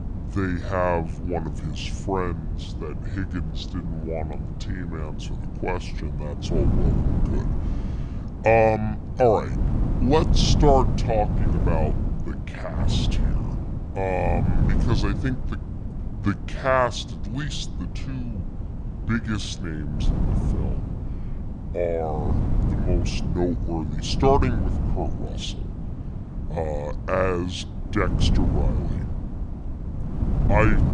they have one of his friends that Higgins didn't want on the team answer the question. That's all well and good. Um, all right, let's start talking about the cast here um, because I think the the cast at least the two biggest names in the film, are the most noteworthy, starting with Kurt Russell uh, as Dexter Riley. I